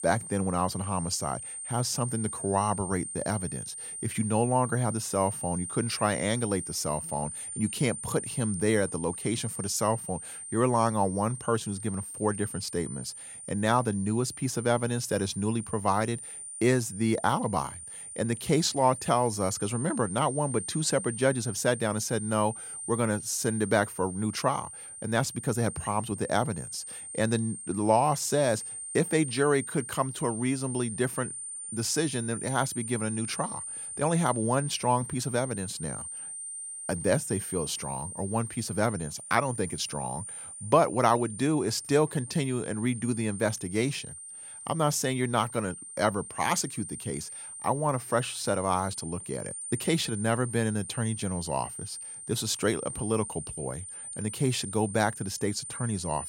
back then when I was on homicide have something to corroborate the evidence. If you no longer have the cell phone, you couldn't triangulate the cell phone, and you can't put him there at the location for the cell phone, you're relying on one person who's given four different statements. And now the newest piece of evidence that is newly provided. Is the alibi, and the case law tells us. Because remember, not one but two separate judges have sat down and said, "No, we're going to send it back for a new trial," and that's because they had problems with the evidence. And the, n- the law says if a jury could come to a reasonably different decision, then it has to be given a new trial. They only have one strong piece of evidence now, unless they feel strong, or one piece of evidence. I don't think it's strong. But what I would do is still continue and redo the investigation. I'm not saying you're not going to ever prosecute the case. I want a fresh set of eyes to look at it. The case should have never been in the Attorney General's office. This is straight a political ploy. And the case should go back to the state's attorney's